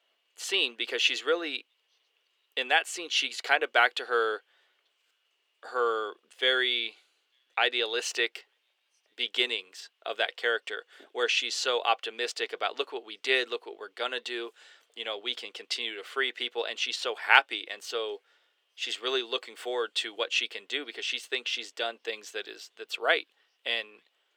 scene because she's really in that scene. She's kind of back to her, her very idealistic beginnings of that character, where she's so optimistic about look what we did, look what we're gonna do. You know, we can continue to free people, and she's so happy and so. She's really looking forward to what she can do because she thinks she's done things that's that's right. And,